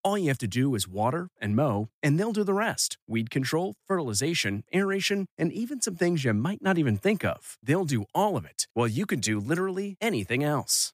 All you have to do is water and mow, and they'll do the rest: weed control, fertilization, aeration, and even some things you might not even think of. They'll do all of it, while well, you can do literally anything else.